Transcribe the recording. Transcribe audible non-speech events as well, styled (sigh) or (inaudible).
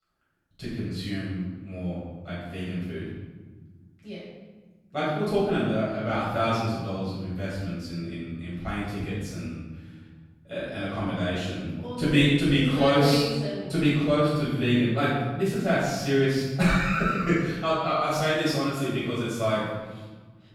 to consume more like vegan food yeah like we're talking in the, about thousands of dollars of investments in, in, in plane tickets and uh, and accommodation well, to be to be close no to be close to vegan like this is how serious (laughs) (laughs) I, I, I say this honestly because it's like.